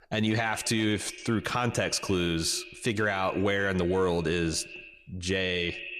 And you have to, through context clues, figure out where in the world is Jay